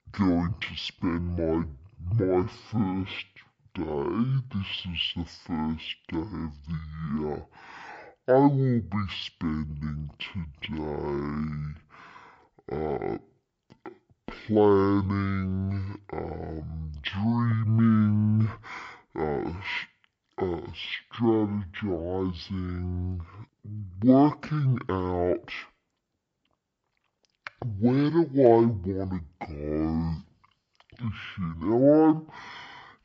going to spend my my first day. This is the first day of the year. I will be spending today uh, planning, um, dreaming, uh, uh, strategizing, working out. Where do I want to go this year? Now, I'm.